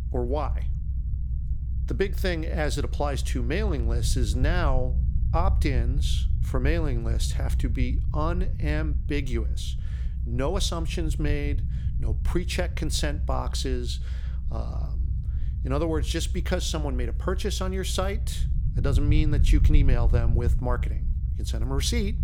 or why. The big thing as it applies to mailing lists is now opt ins for mailing lists have to be unambiguous. No assumptions made, no pre check consent boxes. Um, in other words, just because someone made a purchase on your site, that doesn't mean that you can email them with marketing. You can send them a receipt,